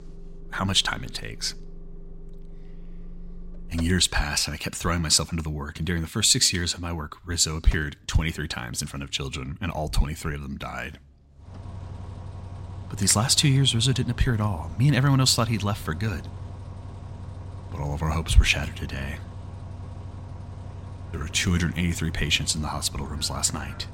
how much time it takes. And years passed, and I kept throwing myself into the work. And during the first six years of my work, Rizzo appeared 23 times in front of children, and all 23 of them died. But these last two years, Rizzo didn't appear at all. Me and everyone else thought he'd left for good. But all of our hopes were shattered today. There were two hundred eighty-three patients in the hospital rooms last night,